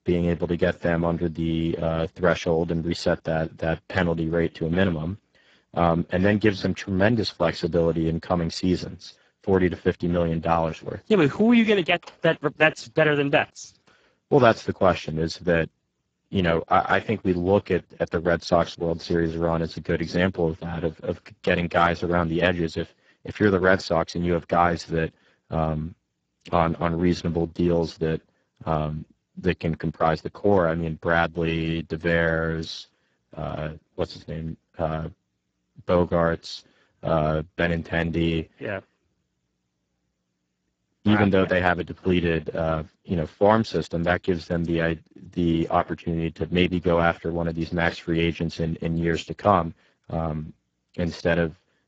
being able to get them under the uh, threshold and reset that that penalty rate to a minimum, um, and then gives them tremendous flexibility in coming seasons. Forty to fifty million dollars worth. Yeah, but who are you going to get that? That's better than bets. Well, that's the question. Is that, you know, I, I think we look at at the Red Sox World Series run as a good example of that of, of getting guys around the edges. If if you're the Red Sox and you have guys that um, on on reasonable deals that um, that can comprise the core. I mean, Bradley, Devers, uh, what's his name, uh, Bogarts, uh, Benintendi. Yeah. Even though they have a depleted, uh, you know, farm system, that gives them the the opportunity to maybe go after one of these max free agents in, in years to come, um, instead of